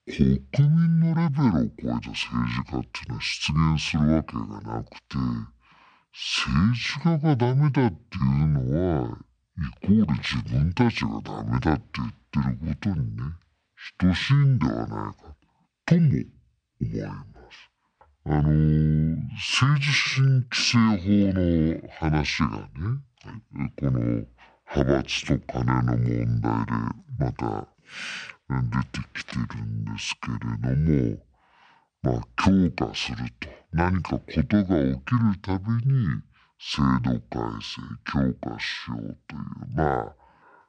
国民のレベルを超えた政治家っていうのは出現するわけがなくて政治家がダメだっていうのはイコール自分たちがダメだって言ってることにね等しいんではないかとも思いますあの政治新規制法の話がね、はい、この派閥の金の問題でまた出てきてるんですけれどもまあ強化すると何かことが起きるたびに制度改正強化しようというまあ